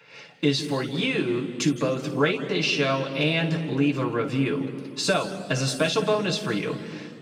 is for you to both rate this show and leave a review. So, as a special bonus for you,